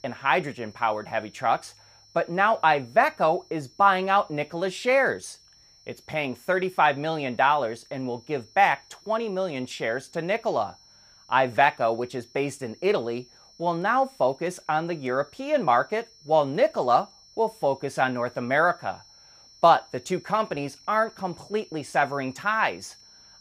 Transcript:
and hydrogen powered heavy trucks, but now Iveco is buying out Nikola's shares. It's paying $35 million and will give back 20 million shares to Nikola. Iveco, which is based in Italy, Will now focus on the European market while Nikola will focus on North America. But the two companies aren't completely severing ties.